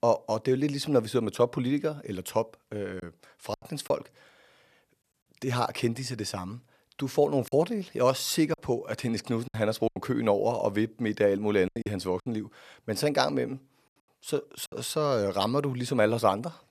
og, og det er jo lidt ligesom når vi sidder med toppolitikere eller top øh, forretningsfolk. det har de sig det samme, du får nogle fordele. Jeg er også sikker på, at Henrik Knudsen han har køen over og vip med det alt muligt andet i hans voksenliv. Men så en gang imellem, så, så, så, rammer du ligesom alle os andre